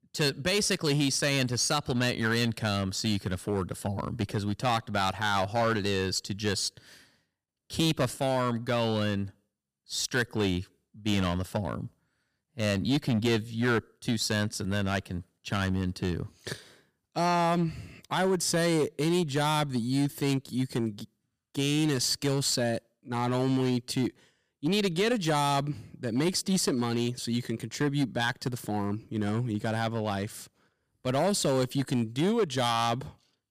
to basically, he's saying to supplement your income so you can afford to farm. Because we talked about how hard it is to just keep a farm going strictly being on the farm. And you can give your two cents, and then I can chime in too. Um, I would say any job that you think you can g- gain a skill set, not only to, you need to get a job. That makes decent money so you can contribute back to the farm. You know, you got to have a life. But also, if you can do a job